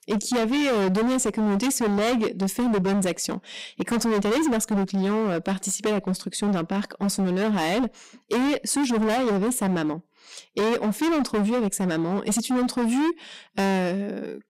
et qui avait donné à sa communauté ce legs de faire des bonnes actions. Et quand on y est allé, c'est parce que le client participait à la construction d'un parc en son honneur à elle. Et ce jour-là, il y avait sa maman et on fait l'entrevue avec sa maman et c'est une entrevue euh,